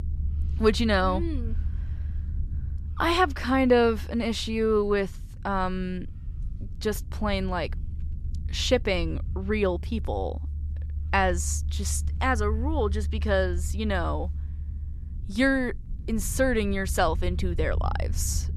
Which you know. Mm. I have kind of an issue with um just plain like shipping real people as just as a rule just because, you know, you're inserting yourself into their lives